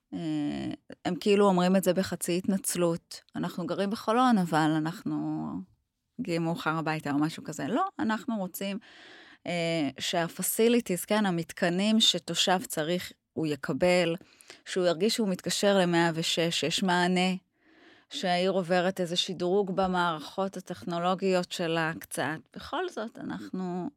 הם כאילו אומרים את זה בחצי התנצלות. אנחנו גרים בחולון, אבל אנחנו... יגיע מאוחר הביתה או משהו כזה. לא, אנחנו רוצים אה, שהפסיליטיז, כן, המתקנים שתושב צריך, הוא יקבל, שהוא ירגיש שהוא מתקשר ל-106, יש מענה, שהעיר עוברת איזה שדרוג במערכות הטכנולוגיות שלה קצת. בכל זאת, אנחנו...